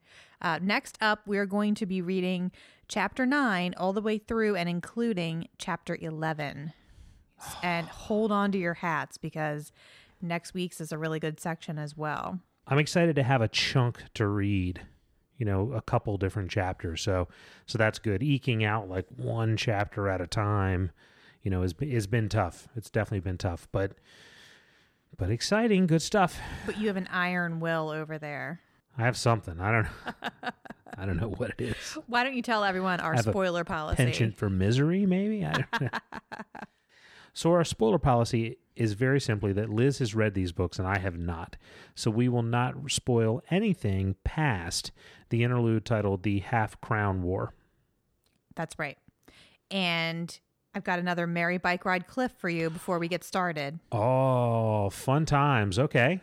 uh, next up we are going to be reading chapter 9 all the way through and including chapter 11 and hold on to your hats because next week's is a really good section as well. i'm excited to have a chunk to read you know a couple different chapters so so that's good eking out like one chapter at a time you know has been tough it's definitely been tough but. But exciting, good stuff. But you have an iron will over there. I have something. I don't know. I don't know what it is. Why don't you tell everyone our I have spoiler a policy? Penchant for misery, maybe? I don't know. So, our spoiler policy is very simply that Liz has read these books and I have not. So, we will not spoil anything past the interlude titled The Half Crown War. That's right. And. I've got another Mary bike ride cliff for you before we get started. Oh, fun times! Okay.